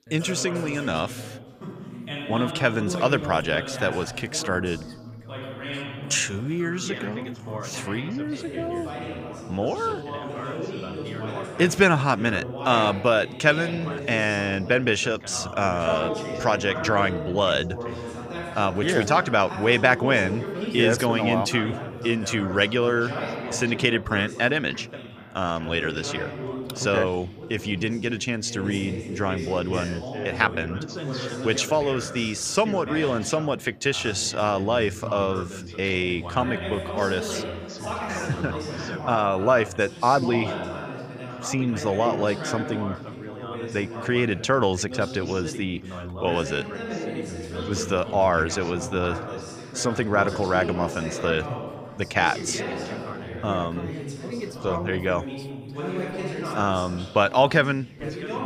interestingly enough, one of Kevin's other projects that was kickstarted two years ago, three years ago, more? It's been a hot minute. Uh, but Kevin and Ben Bishop's uh, project Drawing Blood, uh, which yeah. we talked about way back when. Is yeah, going into into regular syndicated print at Image um, later this year. So okay. if you didn't get a chance to read Drawing Blood when it happened, which follows the somewhat real and somewhat fictitious uh, life of a comic book artist's uh, life that oddly seems a lot like something they created Turtles, except it was the what was it? It was the R's. It was the something radical ragamuffins the the cats um so there you go um but all kevin